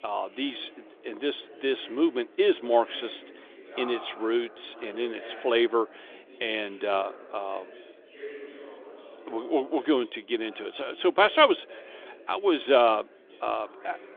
uh, these and this this movement is Marxist in its roots and in its flavor, and. Uh, uh, we're going to get into it. So, so Pastor, I was, I was uh,